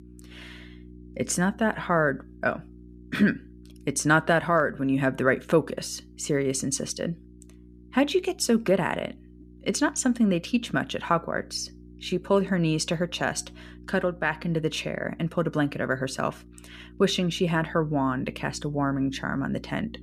it's not that hard oh. It's not that hard when you have the right focus, Sirius insisted. How'd you get so good at it? It's not something they teach much at Hogwarts. She pulled her knees to her chest, cuddled back into the chair, and pulled a blanket over herself, wishing she had her wand to cast a warming charm on the tent.